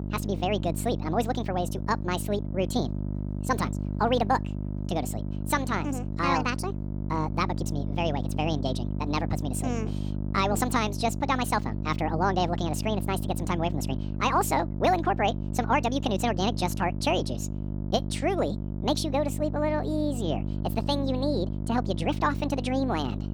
has to be very good sleep. And I'm always looking for ways to up my sleep routine. Sometimes I'll read a book to go to sleep. Sometimes mm-hmm. I want a bachelor? Uh that book keeps me very awake. It's very engaging. That never puts me to sleep. Mm. I will sometimes just put down my cell phone after a long day of looking at a screen. It's nice to get some time away from the screen. I also will incorporate some RW Knutson organic just tart cherry juice. It truly makes you go to sleep a little easier. It's the thing you need to help you drift off into the dreamland.